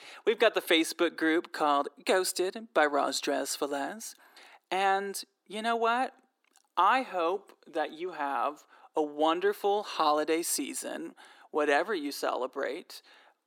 We've got the Facebook group called Ghosted by Roz Drez And you know what? I hope that you have a wonderful holiday season, whatever you celebrate.